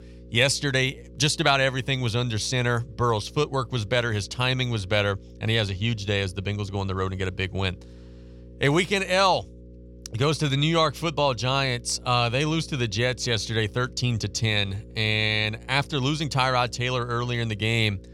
yesterday just about everything was under center burrow's footwork was better his timing was better and he has a huge day as the bengals go on the road and get a big win a weekend l it goes to the New York Football Giants. Uh, they lose to the Jets yesterday, thirteen to ten. And after losing Tyrod Taylor earlier in the game,